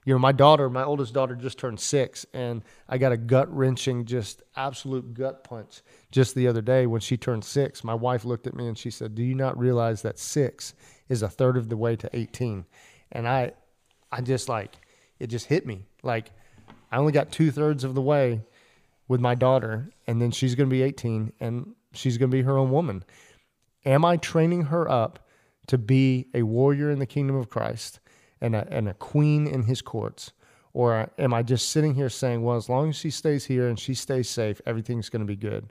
you know my daughter my oldest daughter just turned six and i got a gut wrenching just absolute gut punch just the other day when she turned six my wife looked at me and she said do you not realize that six is a third of the way to 18 and i i just like it just hit me like i only got two thirds of the way with my daughter and then she's going to be 18 and she's going to be her own woman. Am I training her up to be a warrior in the kingdom of Christ and a, and a queen in his courts or am I just sitting here saying well as long as she stays here and she stays safe everything's going to be good.